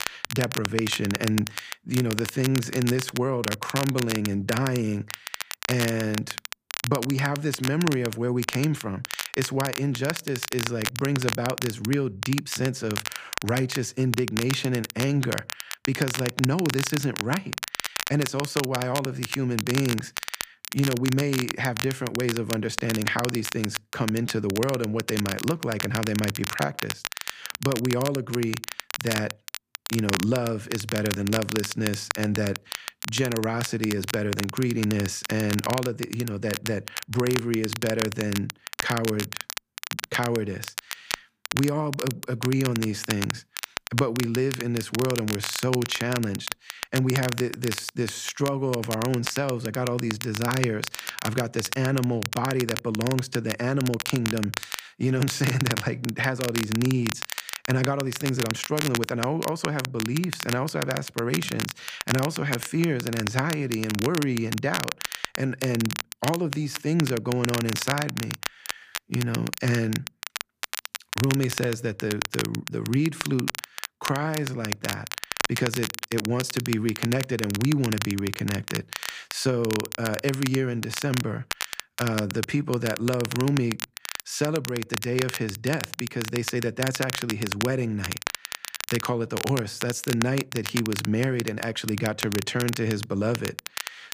deprivation and you know the things in this world are crumbling and dying and but we have this memory of where we came from it's why injustice is like brings about this real deep sense of righteous indignation and anger because like no this isn't right and it's also why all of the human beings you know we may have different ways of understanding how these things come into the world and what they might look like and how they might be practiced but we all agree that you know love is better than lovelessness and that Generosity is better than greediness, and all of the, you know, that that bravery is better than coward, cowardice. We all a- agree on these things, but we live in this world, and we're so challenged, and we have the, this this struggle of our own selves. I got all these desires. I've got this animal body that belongs to the animal kingdom. You know what I'm saying? That like has all these needs. And I got all these things that I'm struggling with. And I also have beliefs, and I also have aspirations, and I also have fears and anxiety and worry and doubt. And, and all of these things are going on inside me. You know? And Rumi says that the, the the reed flute cries like that because it it wants to be reconnected and we want to be reconnected. So uh, every year in December, uh, the people that love Rumi celebrate the day of his death because they say that that's actually his wedding night they call it the orse that's the night that he was married and actually got to return to his beloved